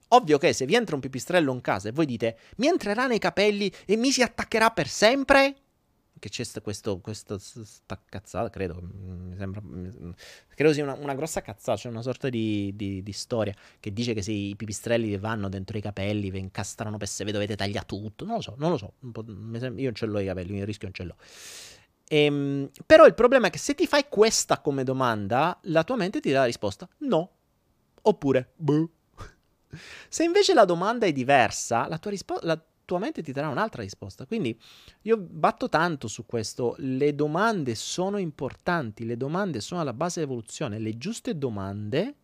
Ovvio che se vi entra un pipistrello in casa e voi dite, mi entrerà nei capelli e mi si attaccherà per sempre? Che c'è st- questa st- cazzata, credo, mi sembra, credo sia sì, una, una grossa cazzata, c'è cioè una sorta di, di, di storia che dice che se i pipistrelli vanno dentro i capelli, ve incastrano per se, vedo, vedete, taglia tutto, non lo so, non lo so, un po', io non ce l'ho i capelli, il rischio non ce l'ho. Ehm, però il problema è che se ti fai questa come domanda, la tua mente ti dà la risposta, no. Oppure, beh. Se invece la domanda è diversa, la tua, rispo- la tua mente ti darà un'altra risposta. Quindi io batto tanto su questo: le domande sono importanti, le domande sono alla base dell'evoluzione. Le giuste domande